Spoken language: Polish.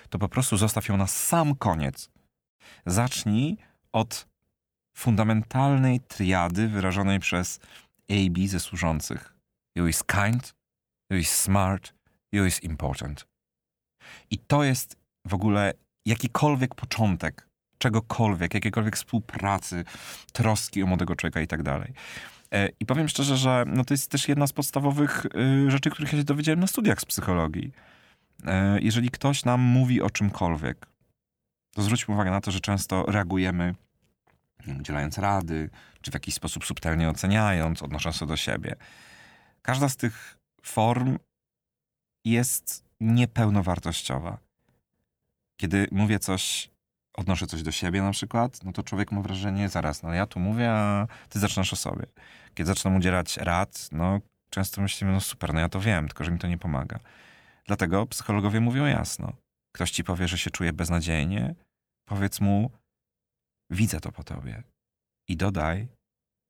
to po prostu zostaw ją na sam koniec. Zacznij od fundamentalnej triady wyrażonej przez A ze służących. You is kind, you is smart, you is important. I to jest w ogóle jakikolwiek początek czegokolwiek, jakiejkolwiek współpracy, troski o młodego człowieka i tak i powiem szczerze, że no to jest też jedna z podstawowych rzeczy, których ja się dowiedziałem na studiach z psychologii. Jeżeli ktoś nam mówi o czymkolwiek, to zwróćmy uwagę na to, że często reagujemy nie udzielając rady, czy w jakiś sposób subtelnie oceniając, odnosząc to do siebie. Każda z tych form jest niepełnowartościowa. Kiedy mówię coś. Odnoszę coś do siebie, na przykład, no to człowiek ma wrażenie, nie, zaraz, no ja tu mówię, a ty zaczynasz o sobie. Kiedy zaczną udzielać rad, no często myślimy, no super, no ja to wiem, tylko że mi to nie pomaga. Dlatego psychologowie mówią jasno. Ktoś ci powie, że się czuje beznadziejnie, powiedz mu, widzę to po tobie, i dodaj,